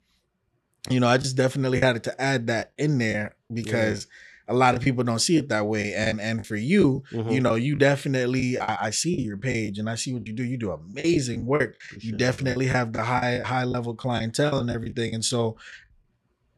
you know, I just definitely had to add that in there because yeah. A lot of people don't see it that way. And and for you, mm-hmm. you know, you definitely I, I see your page and I see what you do. You do amazing work. Sure. You definitely have the high, high level clientele and everything. And so